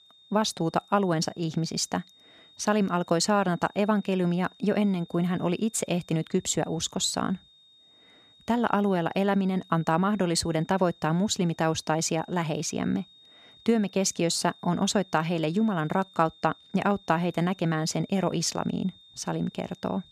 vastuuta alueensa ihmisistä. Salim alkoi saarnata evankeliumia jo ennen kuin hän oli itse ehtinyt kypsyä uskossaan. Tällä alueella eläminen antaa mahdollisuuden tavoittaa muslimitaustaisia läheisiämme. Työmme keskiössä on osoittaa heille Jumalan rakkautta ja auttaa heitä näkemään sen ero islamiin, Salim kertoo.